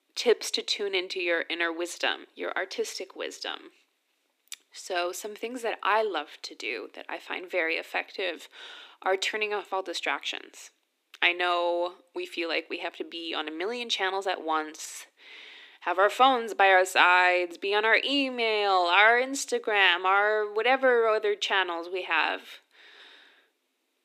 Tips to tune into your inner wisdom, your artistic wisdom. So, some things that I love to do that I find very effective are turning off all distractions. I know we feel like we have to be on a million channels at once, have our phones by our sides, be on our email, our Instagram, our whatever other channels we have.